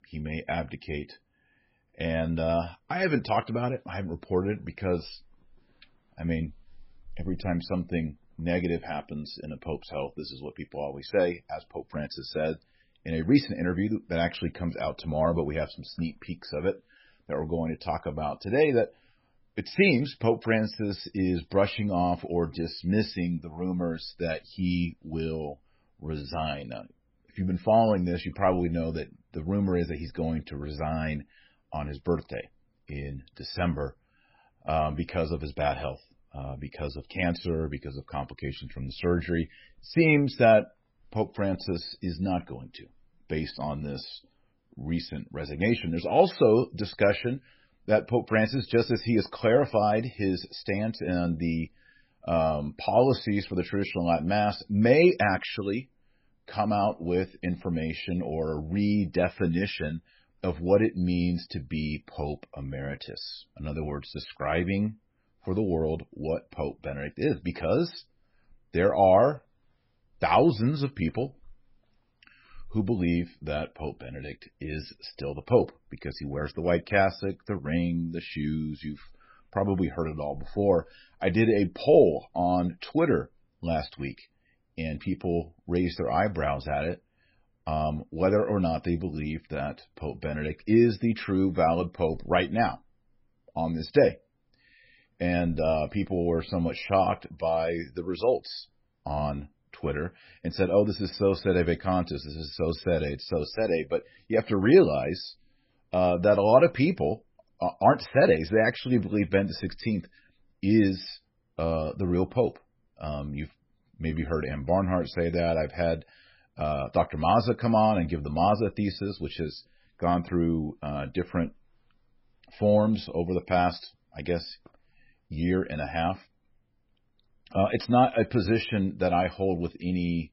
he may abdicate. and uh, i haven't talked about it, i haven't reported it because, i mean, every time something negative happens in a pope's health, this is what people always say, as pope francis said in a recent interview that actually comes out tomorrow, but we have some sneak peeks of it, that we're going to talk about today, that, it seems Pope Francis is brushing off or dismissing the rumors that he will resign. If you've been following this, you probably know that the rumor is that he's going to resign on his birthday in December um, because of his bad health, uh, because of cancer, because of complications from the surgery. It seems that Pope Francis is not going to based on this recent resignation. There's also discussion. That Pope Francis, just as he has clarified his stance and the um, policies for the traditional Latin Mass, may actually come out with information or a redefinition of what it means to be Pope Emeritus. In other words, describing for the world what Pope Benedict is, because there are thousands of people. Who believe that Pope Benedict is still the Pope because he wears the white cassock, the ring, the shoes? You've probably heard it all before. I did a poll on Twitter last week, and people raised their eyebrows at it, um, whether or not they believe that Pope Benedict is the true, valid Pope right now, on this day, and uh, people were somewhat shocked by the results on twitter and said oh this is so sede vacantis this is so sede it's so sede but you have to realize uh, that a lot of people aren't sedes they actually believe ben xvi is uh, the real pope um, you've maybe heard anne barnhart say that i've had uh, dr Mazza come on and give the maza thesis which has gone through uh, different forms over the past i guess year and a half uh, it's not a position that I hold with any